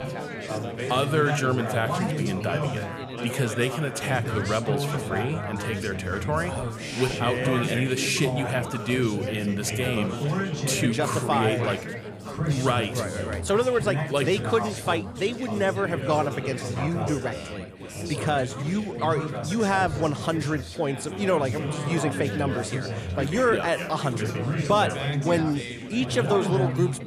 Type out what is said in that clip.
other German factions begin diving in because they can attack the rebels for free and take their territory oh, without doing any of the shit you have to do in this game to, to justify create like right right right right so in other words like, like they couldn't fight they would never have gone up against you directly because you are you have 100 points you know like I'm just using fake numbers here but you're yeah. at 100 but when each of those little groups